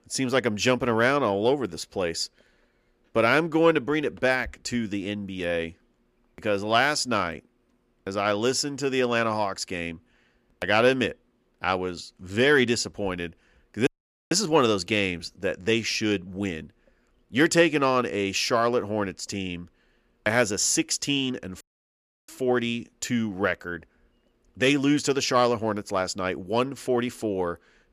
It seems like I'm jumping around all over this place, but I'm going to bring it back to the NBA because last night, as I listened to the Atlanta Hawks game, I got to admit, I was very disappointed because this is one of those games that they should win. You're taking on a Charlotte Hornets team. Has a 16 and 42 record. They lose to the Charlotte Hornets last night, 144